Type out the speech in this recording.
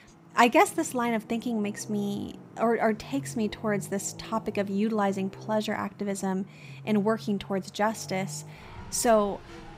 I guess this line of thinking makes me or, or takes me towards this topic of utilizing pleasure activism in working towards justice. So